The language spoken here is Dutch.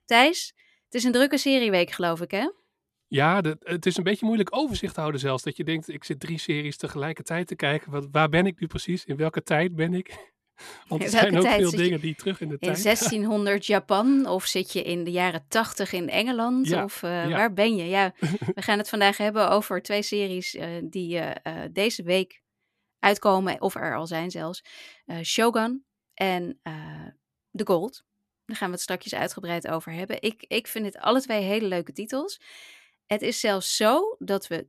Thijs, het is een drukke serieweek geloof ik hè? Ja, de, het is een beetje moeilijk overzicht te houden zelfs. Dat je denkt, ik zit drie series tegelijkertijd te kijken. Wat, waar ben ik nu precies? In welke tijd ben ik? Want er zijn Welke ook veel dingen die terug in de tijd... In 1600 Japan, of zit je in de jaren tachtig in Engeland, ja, of uh, ja. waar ben je? Ja, we gaan het vandaag hebben over twee series uh, die uh, deze week uitkomen, of er al zijn zelfs. Uh, Shogun en uh, The Gold. Daar gaan we het strakjes uitgebreid over hebben. Ik, ik vind dit alle twee hele leuke titels. Het is zelfs zo dat we